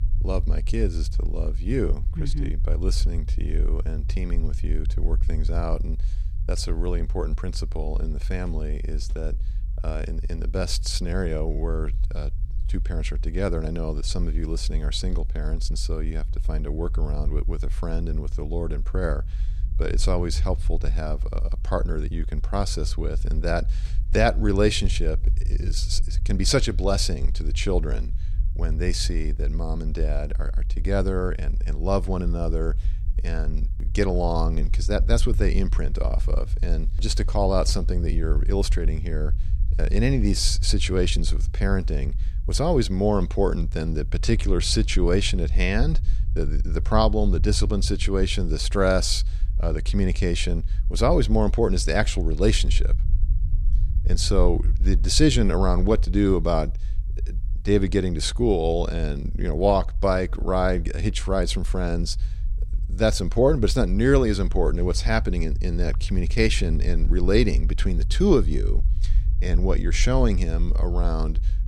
love my kids is to love you, Christy, mm-hmm. by listening to you and teaming with you to work things out. And that's a really important principle in the family: is that uh, in in the best scenario we're uh, Two parents are together, and I know that some of you listening are single parents, and so you have to find a workaround with, with a friend and with the Lord in prayer. But it's always helpful to have a, a partner that you can process with, and that that relationship is can be such a blessing to the children when they see that mom and dad are, are together and, and love one another and get along, and because that, that's what they imprint off of. And just to call out something that you're illustrating here, uh, in any of these situations with parenting. What's always more important than the particular situation at hand, the, the problem, the discipline situation, the stress, uh, the communication, what's always more important is the actual relationship. And so the decision around what to do about David getting to school and, you know, walk, bike, ride, hitch rides from friends, that's important, but it's not nearly as important as what's happening in, in that communication and relating between the two of you. And what you're showing him around